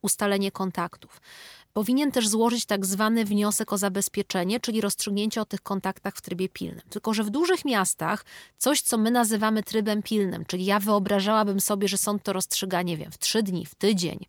ustalenie kontaktów. Powinien też złożyć tak zwany wniosek o zabezpieczenie, czyli rozstrzygnięcie o tych kontaktach w trybie pilnym. Tylko że w dużych miastach coś, co my nazywamy trybem pilnym, czyli ja wyobrażałabym sobie, że sąd to rozstrzyga, nie wiem, w trzy dni, w tydzień,